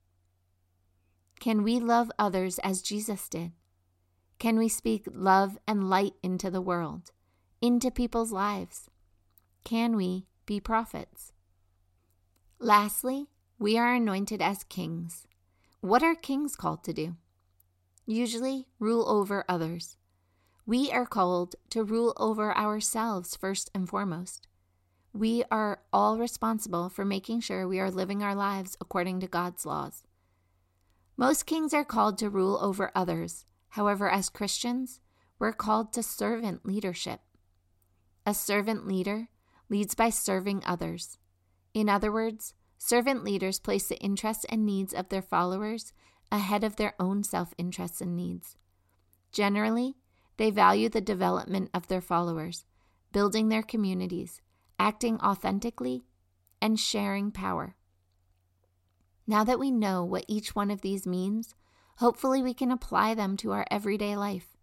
Can we love others as Jesus did? Can we speak love and light into the world, into people's lives? Can we be prophets? Lastly, we are anointed as kings. What are kings called to do? Usually, rule over others. We are called to rule over ourselves first and foremost. We are all responsible for making sure we are living our lives according to God's laws. Most kings are called to rule over others. However, as Christians, we're called to servant leadership. A servant leader leads by serving others. In other words, servant leaders place the interests and needs of their followers ahead of their own self interests and needs. Generally, they value the development of their followers, building their communities, acting authentically, and sharing power. Now that we know what each one of these means, hopefully we can apply them to our everyday life.